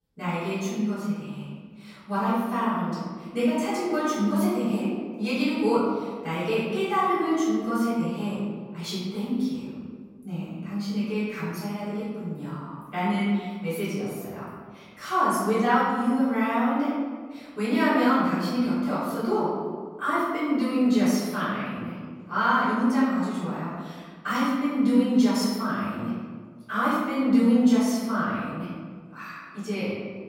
나에게 준 것에 대해. What I found 내가 찾은 걸준 것에 대해. 이 얘기는 곧 나에게 깨달음을 준 것에 대해. I should thank you. 네. 당신에게 감사해야 되겠군요. 라는 메시지였어요. Because without you around? 왜냐하면 당신이 곁에 없어도 I've been doing just fine. 아, 이 문장 아주 좋아요. I've been doing just fine. I've been doing just fine. 아, 이제